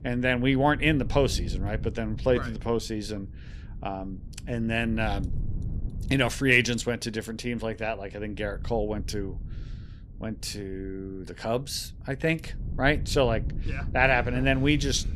and then we weren't in the postseason, right? But then we played right. through the postseason. Um, and then, um, you know, free agents went to different teams like that. Like I think Garrett Cole went to, Went to the Cubs, I think, right? So, like, yeah. that happened. And then we just,